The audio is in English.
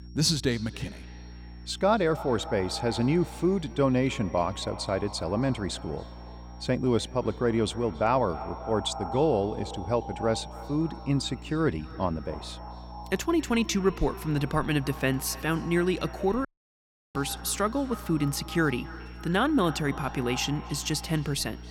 This is Dave McKinney. Scott Air Force Base has a new food donation box outside its elementary school. St. Louis Public Radio's Will Bauer reports the goal is to help address food insecurity on the base. A twenty twenty two report from the Department of Defense found nearly a quarter members struggle with food insecurity. The non military population is just ten percent.